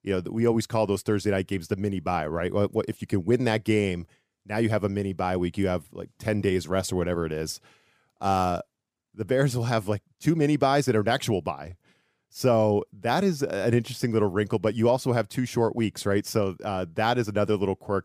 You know, we always call those Thursday night games the mini buy, right? if you can win that game, now you have a mini buy week. You have like ten days rest or whatever it is. Uh, the Bears will have like two mini buys and an actual buy, so that is an interesting little wrinkle. But you also have two short weeks, right? So uh, that is another little